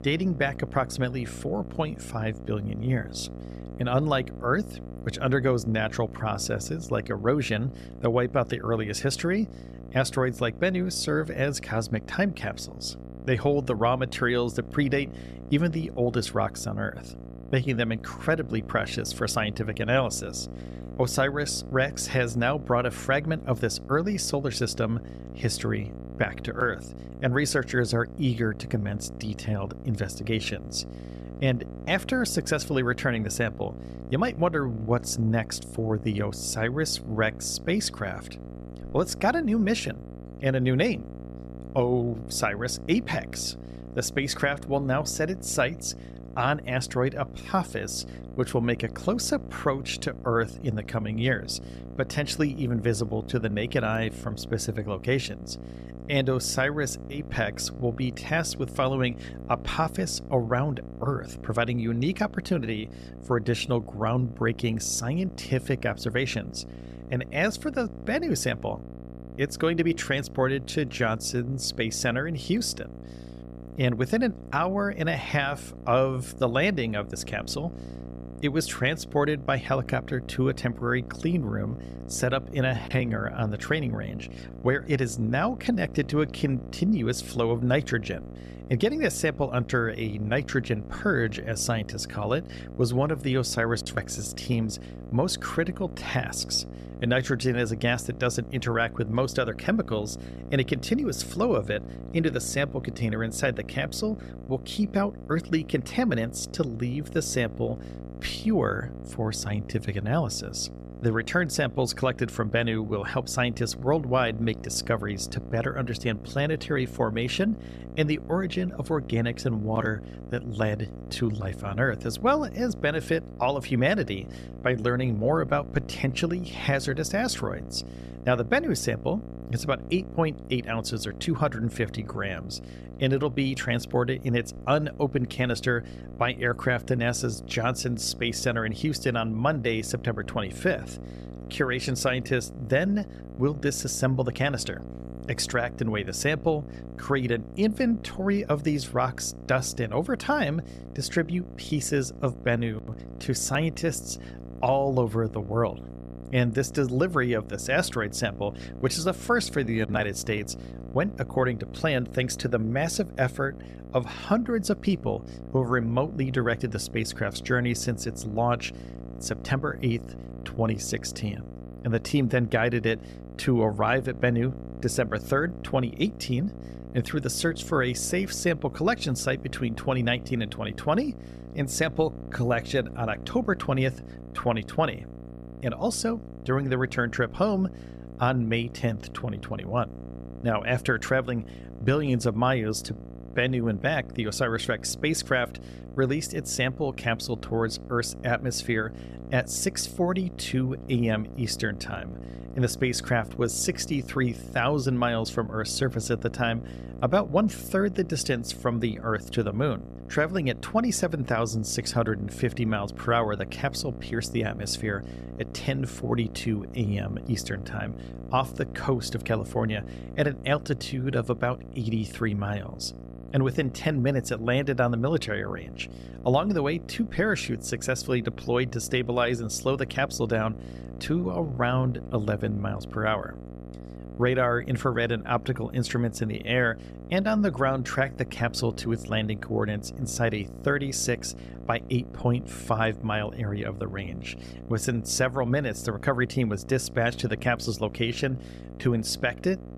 dating back approximately 4.5 billion years. And unlike Earth, which undergoes natural processes like erosion that wipe out the earliest history, Asteroids like Bennu serve as cosmic time capsules. They hold the raw materials that predate even the oldest rocks on Earth, making them incredibly precious for scientific analysis. OSIRIS REx has now brought a fragment of this early solar system history back to Earth, and researchers are eager to commence detailed investigations. And after successfully returning the sample, you might wonder what's next for the OSIRIS REx spacecraft. Well, it's got a new mission and a new name, OSIRIS Apex. The spacecraft will now set its sights on asteroid Apophis, which will make a close approach to Earth in the coming years, potentially even visible to the naked eye from specific locations. And OSIRIS Apex will be tasked with following Apophis around Earth, providing unique opportunity for additional groundbreaking scientific observations. And as for the Bennu sample, it's going to be transported to Johnson Space Center in Houston. And within an hour and a half of the landing of this capsule, it was transported by helicopter to a temporary clean room set up in a hangar on the training range, where it is now connected to a continuous flow of nitrogen. And getting this sample under a nitrogen purge, as scientists call it, was one of the OSIRIS Rex's team's most critical tasks. And nitrogen is a gas that doesn't interact with most other chemicals, and a continuous flow of it into the sample container inside the capsule will keep out earthly contaminants to leave the sample pure for scientific analysis. The return samples collected from Bennu will help scientists worldwide make discoveries to better understand planetary formation and the origin of organics and water that led to life on Earth, as well as benefit all of humanity by learning more about potentially hazardous asteroids. Now, the Bennu sample. It's about 8.8 ounces or 250 grams, and it'll be transported in its unopened canister by aircraft to NASA's Johnson Space Center in Houston on Monday, September 25th. Curation scientists then will disassemble the canister, extract and weigh the sample, create an inventory of these rocks, dust, and over time, distribute pieces of Bennu to scientists all over the world. And this delivery of this asteroid sample, which is a first for the United States, went according to plan thanks to the massive effort of hundreds of people who have remotely directed the spacecraft's journey since its launch September 8th, 2016. And the team then guided it to arrive at Bennu December 3rd, 2018, and through the search for a safe sample collection site between 2019 and 2020, and sample collection on October 20th, 2020 and also during the return trip home on May 10th, 2021. Now, after traveling billions of miles to Bennu and back, the OSIRIS-REx spacecraft released its sample capsule towards Earth's atmosphere at 6.42 a.m. Eastern Time. And the spacecraft was 63,000 miles from Earth's surface at the time, about one-third the distance from the Earth to the Moon. Travelling at 27,650 miles per hour, the capsule pierced the atmosphere at 10:42 a.m. Eastern Time off the coast of California at an altitude of about 83 miles. And within 10 minutes it landed on the military range. Along the way, two parachutes successfully deployed to stabilize and slow the capsule down to around 11 miles per hour radar, infrared, and optical instruments in the air and on the ground tracked the capsule to its landing coordinates inside a 36 by 8.5 mile area of the range. within several minutes, the recovery team was dispatched to the capsule's location to inspect it